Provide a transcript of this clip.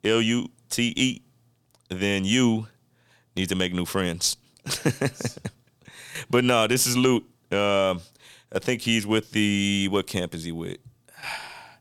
L U T E, then you. Needs to make new friends. but, no, this is Lute. Uh, I think he's with the, what camp is he with?